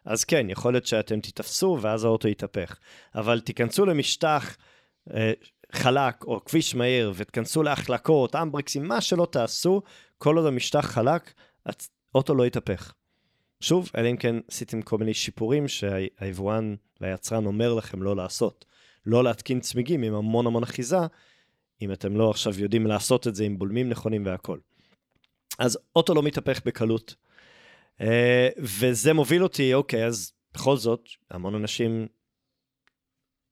אז כן, יכול להיות שאתם תתפסו ואז האוטו יתהפך. אבל תיכנסו למשטח... אה, חלק או כביש מהיר, ותכנסו להחלקות, אמבריקסים, מה שלא תעשו, כל עוד המשטח חלק, אוטו לא יתהפך. שוב, אלא אם כן עשיתם כל מיני שיפורים שהיבואן ליצרן אומר לכם לא לעשות. לא להתקין צמיגים עם המון המון אחיזה, אם אתם לא עכשיו יודעים לעשות את זה עם בולמים נכונים והכול. אז אוטו לא מתהפך בקלות, וזה מוביל אותי, אוקיי, אז בכל זאת, המון אנשים...